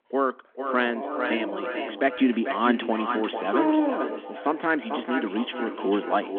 Work, friends, family, expect you to be on 24 7. Well, sometimes you just need to reach for a Coors Light